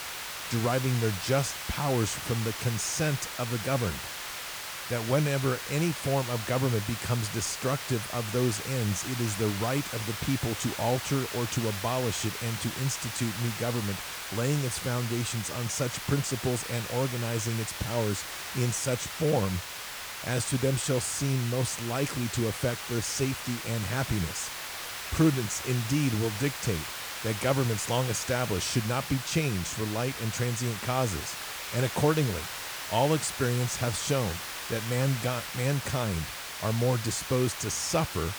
deriving their just powers from the consent of the governed. That whenever any form of government becomes destructive of those ends, it is the right of the people to alter or to abolish it and to institute new government, laying its foundations on such principles and organizing its powers in such form as to them shall seem most likely to affect their safety and happiness. Prudence indeed will dictate that governments long established should not be changed for light and transient causes, and accordingly, all experience hath shown. That mankind are more disposed to suffer